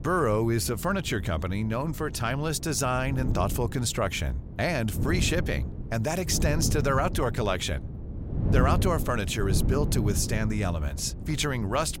Burrow is a furniture company known for timeless design and thoughtful construction and free shipping, and that extends to their outdoor collection. Their outdoor furniture is built to withstand the elements, featuring